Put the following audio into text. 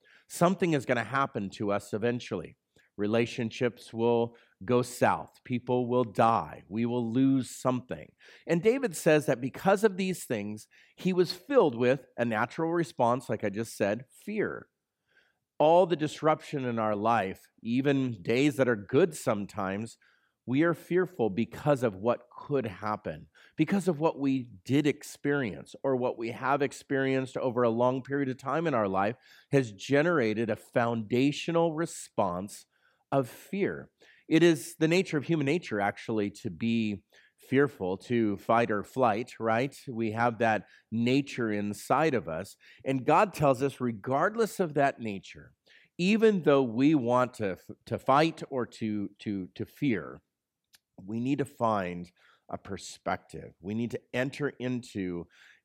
Something is going to happen to us eventually. Relationships will go south, people will die, we will lose something. And David says that because of these things, he was filled with a natural response, like I just said fear. All the disruption in our life, even days that are good sometimes, we are fearful because of what could happen, because of what we did experience or what we have experienced over a long period of time in our life has generated a foundational response of fear. It is the nature of human nature, actually, to be fearful to fight or flight right we have that nature inside of us and god tells us regardless of that nature even though we want to, to fight or to, to to fear we need to find a perspective we need to enter into